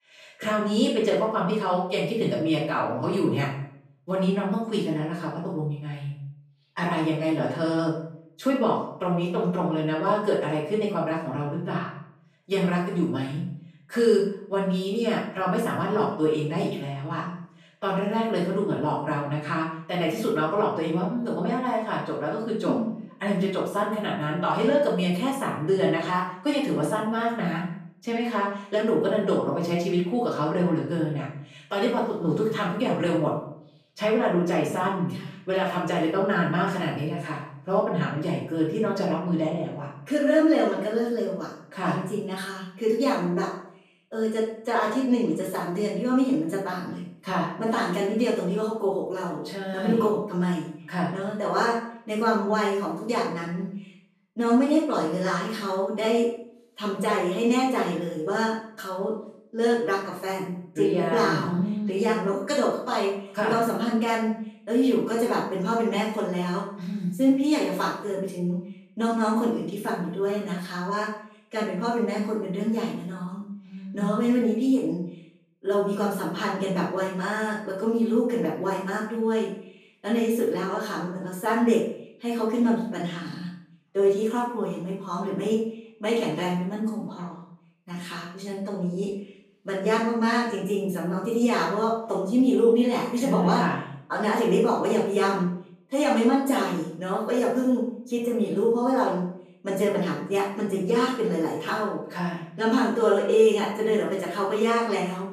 คราวนี้ไปเจอข้อความที่เขายังคิดถึงกับเมียเก่าของเขาอยู่เนี่ยวันนี้น้องต้องคุยกันแล้วล่ะค่ะว่าตกลงยังไงอะไรยังไงเหรอเธอช่วยบอกตรงนี้ตรงๆเลยนะว่าเกิดอะไรขึ้นในความรักของเราหรือเปล่ายังรักกันอยู่ไหมคือวันนี้เนี่ยเราไม่สามารถหลอกตัวเองได้อีกแล้วอะตอนแรกๆเลยเขาดูเหมือนหลอกเรานะคะแต่ในที่สุดน้องก็หลอกตัวเองว่าหนูก็ไม่อะไรค่ะจบแล้วก็คือจบอะไรมันจะจบสั้นขนาดนั้นต่อให้เลิกกับเมียแค่สามเดือนนะคะก็ยังถือว่าสั้นมากนะใช่ไหมคะแล้วหนูก็นันโดดลงไปใช้ชีวิตคู่กับเขาเร็วเหลือเกินอะตอนนี้พอหนูทุกทําทุกอย่างเร็วหมดใช้เวลาดูใจสั้นเวลาทําใจเลยต้องนานมากขนาดนี้แหละค่ะเพราะว่าปัญหามันใหญ่เกินที่น้องจะรับมือได้แล้วอะคือเริ่มเร็วมันก็เลิกเร็วอะจริงๆนะคะคือทุกอย่างมันแบบเออจะจะอาทิตย์หนึ่งหรือจะสามเดือนพี่ว่าไม่เห็นมันจะต่างเลยค่ะมันต่างกันนิดเดียวตรงที่ว่าเขาโกหกเราเราไม่โกหกทาไมเนาะแต่ว่าในความไวของทุกอย่างนั้นน้องไม่ได้ปล่อยเวลาให้เขาได้ทําใจให้แน่ใจเลยว่าเขาเลิกรักกับแฟนจริงหรือเปล่าหรืออย่างเราก็กระโดดเข้าไปมีความสัมพันธ์กันแล้วอยู่ๆก็จะแบบเป็นพ่อเป็นแม่คนแล้วซึ่งพี่อยากจะฝากเตือนไปถึงน้องๆคนอื่นที่ฟังอยู่ด้วยนะคะว่าการเป็นพ่อเป็นแม่คนเป็นเรื่องใหญ่นะน้องเนาะเราะวันนี้พี่เห็นเรามีความสัมพันธ์กันแบบไวมากแล้วก็มีลูกกันแบบไวมากด้วยแล้วในที่สุดแล้วอะค่ะมันเหมือนเราสร้างเด็กให้เขาขึ้นมามีปัญหาโดยที่ครอบครัวยังไม่พร้อมหรือไม่ไม่แข็งแรงไม่มั่นคงพอนะคะเพราะฉะนั้นตรงนี้มันยากมากๆจริงๆสำนองทิฏยาเพราะตรงที่มีลูกนี่แหละพี่จะบอกว่าเอานะถึงได้บอกว่าอย่าพยายามถ้ายังไม่มั่นใจเนาะก็อย่าเพิ่งคิดจะมีลูกเพราะเวลาเรามันเจอปัญหาเนี่ยมันจะยากเป็นหลายๆเท่าค่ะลําพังตัวเราเองอ่ะจะเดินออกไปจากเขาก็ยากแล้ว